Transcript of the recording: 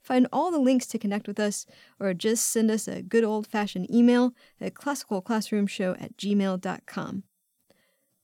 find all the links to connect with us or just send us a good old-fashioned email at classicalclassroomshow at gmail.com